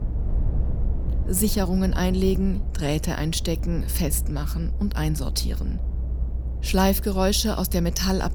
Sicherungen einlegen, Drähte einstecken, festmachen und einsortieren. Schleifgeräusche aus der